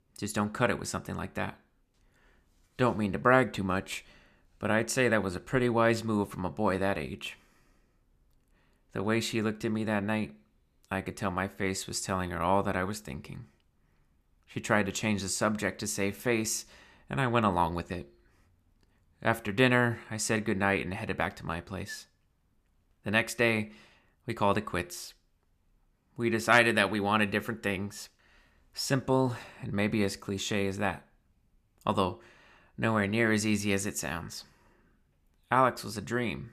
just don't cut it with something like that. Don't mean to brag too much. But I'd say that was a pretty wise move from a boy that age. The way she looked at me that night, I could tell my face was telling her all that I was thinking. She tried to change the subject to say face, and I went along with it. After dinner, I said good night and headed back to my place. The next day, we called it quits. We decided that we wanted different things. Simple and maybe as cliche as that. Although Nowhere near as easy as it sounds. Alex was a dream.